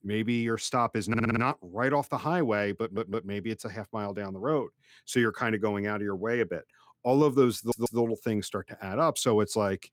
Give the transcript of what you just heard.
Maybe your stop is not right off the highway, but maybe it's a half mile down the road. So you're kind of going out of your way a bit all of those little things start to add up so it's like